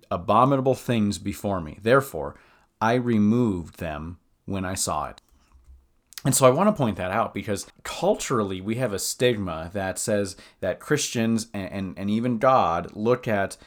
abominable things before me. Therefore, I removed them when I saw it. And so I want to point that out because culturally we have a stigma that says that Christians and, and, and even God look at